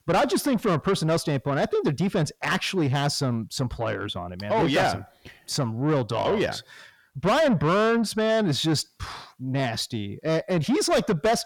But I just think from a personnel standpoint, I think their defense actually has some some players on it, man. Oh They've yeah. got some, some real dogs. Oh yeah, Brian Burns, man, is just nasty, and, and he's like the best.